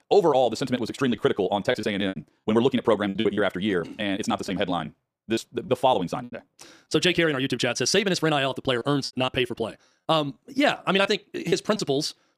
overall the sentiment was extremely critical on Texas A&M when we're looking at programs do it year after year, and it's not the same headline this, the, the following signing day so Jay carey in our youtube chat says saving his friend il if the player earns it not pay for play um, yeah i mean i think his principles